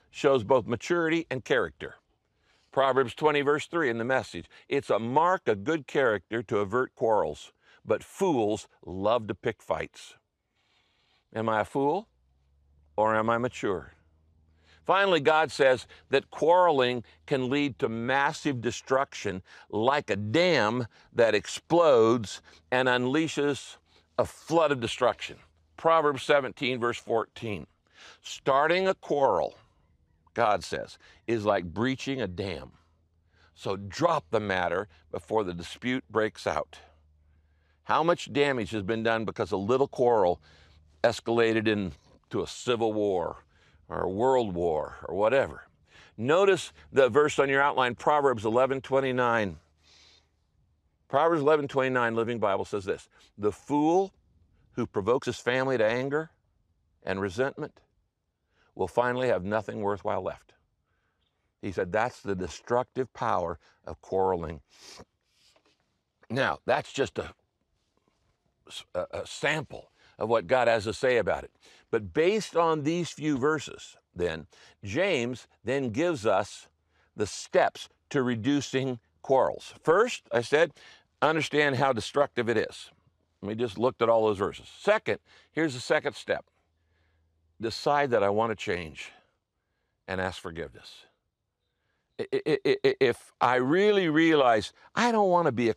shows both maturity and character. Proverbs 20, verse 3 in the message It's a mark of good character to avert quarrels, but fools love to pick fights. Am I a fool or am I mature? Finally, God says that quarreling can lead to massive destruction, like a dam that explodes and unleashes a flood of destruction. Proverbs 17, verse 14. Starting a quarrel, God says, is like breaching a dam. So drop the matter before the dispute breaks out. How much damage has been done because a little quarrel escalated into a civil war? Or a World War, or whatever. Notice the verse on your outline. Proverbs eleven twenty nine. Proverbs eleven twenty nine. Living Bible says this: The fool who provokes his family to anger and resentment will finally have nothing worthwhile left. He said that's the destructive power of quarreling. Now that's just a a, a sample. Of what God has to say about it. But based on these few verses, then, James then gives us the steps to reducing quarrels. First, I said, understand how destructive it is. We just looked at all those verses. Second, here's the second step decide that I want to change and ask forgiveness. If I really realize I don't want to be a